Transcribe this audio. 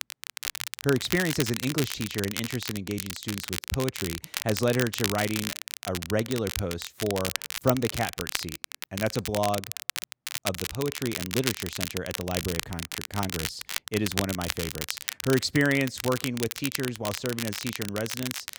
Her experience as an English teacher and interest in engaging students with poetry has led her to writing a regular post for From the Catbird Seat, and that's a blog. Of the Poetry and Literature Center at the Library of Cong- Congress. It is one of my favorites. Her experience working with teachers while serving as teacher in residence